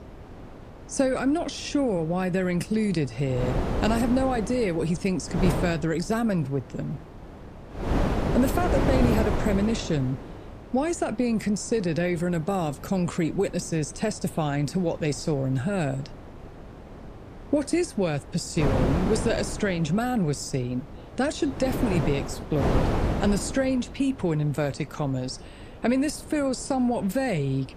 So I'm not sure why they're included here, and I have no idea what he thinks could be further examined with them. And the fact that Bailey had a premonition, why is that being considered over and above concrete witnesses testifying to what they saw and heard? What is worth pursuing was that a strange man was seen. That should definitely be explored, and the strange people in inverted commas. I mean, this feels somewhat vague,